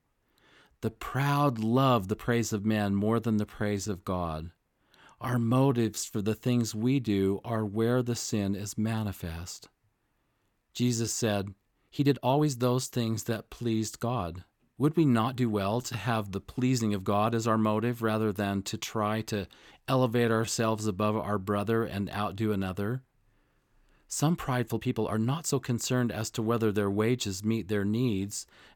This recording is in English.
The proud love the praise of men more than the praise of God. Our motives for the things we do are where the sin is manifest. Jesus said, he did always those things that pleased God. Would we not do well to have the pleasing of God as our motive rather than to try to elevate ourselves above our brother and outdo another? Some prideful people are not so concerned as to whether their wages meet their needs